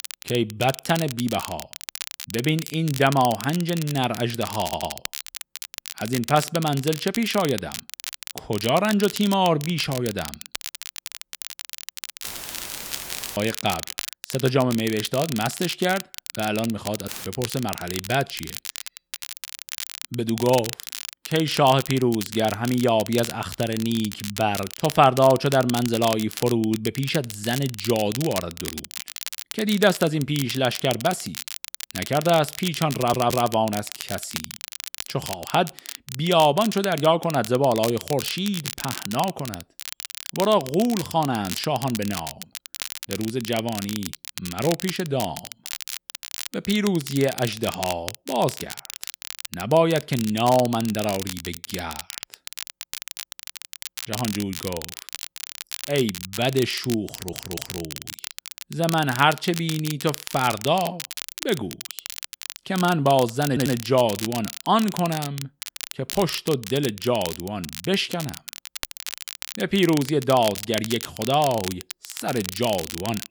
که بتن بدتن بیبه ها ببین این دماهنج نر اجده ها از این پس به منزل چه پیش آیدم کجا رنج و تیمار بیش آیدم دفعه قبل سه تا جام می بهش داد مستش کرد و الان میخواد بپرسه مرحله بعد چیه بدو گفت کی شاه پیروز گر یابی از اختر نیک بر تو فردا چو در منزلای فرود به پیشت زن جادو آرد درود که دیدست از این پیش لشکر بسی نکرده از پیچان روان از کسی چو خواهد بیابان چو دریا کند های خورشید پهنا کند ورا غول خوانند شاهان به نام به روز جوانی مرو پیش دام به پیروزی اجده ها بازگرد نباید که نامندراری به گرد جهانجوی گفت ای بد شوخ روی زمن هرچه بینی تو فردا بگوی که من با زن جادوان آن کنم که پشت و دل جادوان بشکنم به پیروزی دادگر یک خدای سر جادوان